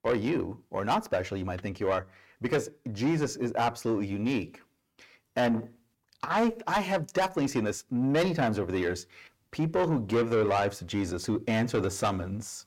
or you or not special you might think you are because Jesus is absolutely unique. And I, I have definitely seen this many times over the years. People who give their lives to Jesus, who answer the summons